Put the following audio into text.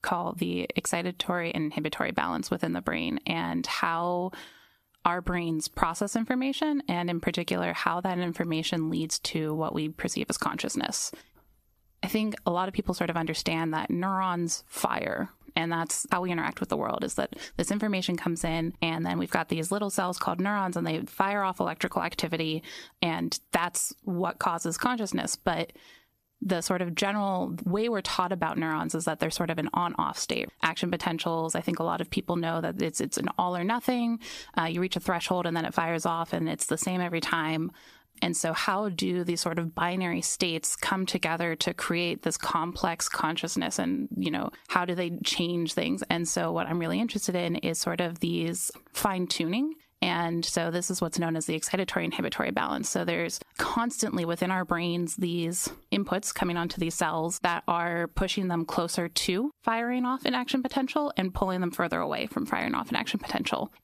call the excitatory and inhibitory balance within the brain and how our brains process information and in particular how that information leads to what we perceive as consciousness i think a lot of people sort of understand that neurons fire and that's how we interact with the world is that this information comes in and then we've got these little cells called neurons and they fire off electrical activity and that's what causes consciousness but the sort of general way we're taught about neurons is that they're sort of an on off state action potentials i think a lot of people know that it's it's an all or nothing uh, you reach a threshold and then it fires off, and it's the same every time. And so, how do these sort of binary states come together to create this complex consciousness? And, you know, how do they change things? And so, what I'm really interested in is sort of these fine tuning and so this is what's known as the excitatory inhibitory balance so there's constantly within our brains these inputs coming onto these cells that are pushing them closer to firing off an action potential and pulling them further away from firing off an action potential